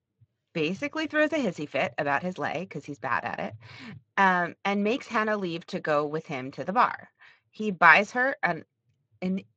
basically throws a hissy fit about his lay because he's bad at it um, and makes Hannah leave to go with him to the bar. He buys her an an